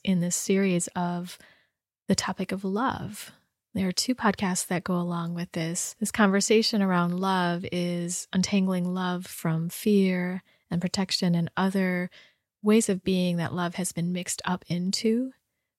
in this series of the topic of love. There are two podcasts that go along with this. This conversation around love is untangling love from fear and protection and other ways of being that love has been mixed up into